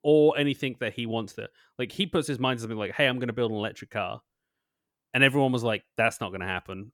or anything that he wants to. Like, he puts his mind to something like, "Hey, I'm going to build an electric car," and everyone was like, "That's not going to happen."